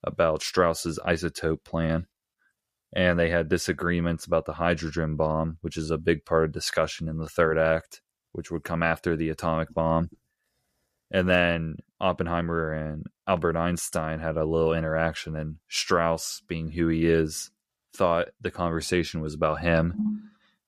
about strauss's isotope plan and they had disagreements about the hydrogen bomb, which is a big part of discussion in the third act, which would come after the atomic bomb. And then Oppenheimer and Albert Einstein had a little interaction, and Strauss, being who he is, thought the conversation was about him.